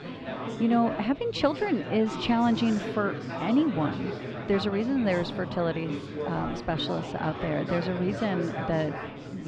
you know, having children is challenging for anyone. There's a reason there's fertility um, specialists out there. There's a reason that